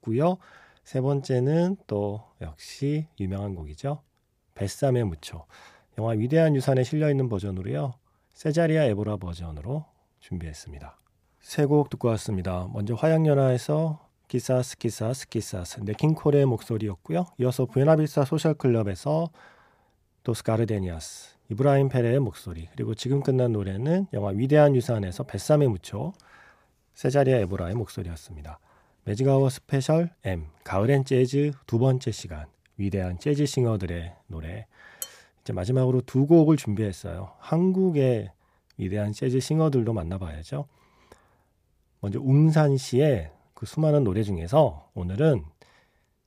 세 번째는 또 역시 유명한 곡이죠. 뱃삼에 묻혀. 영화 위대한 유산에 실려 있는 버전으로요. 세자리아 에보라 버전으로 준비했습니다. 세곡 듣고 왔습니다. 먼저 화양연화에서 키사스 키사스 키사스. 네킹 코레의 목소리였고요. 이어서 부에나비사 소셜 클럽에서 도스카르데니아스, 이브라임 페레의 목소리. 그리고 지금 끝난 노래는 영화 위대한 유산에서 뱃삼에 묻혀 세자리아 에브라의 목소리였습니다. 매지가워 스페셜 M 가을엔 재즈 두 번째 시간. 위대한 재즈 싱어들의 노래. 이제 마지막으로 두 곡을 준비했어요. 한국의 위대한 재즈 싱어들도 만나봐야죠. 먼저 웅산 시의 수많은 노래 중에서 오늘은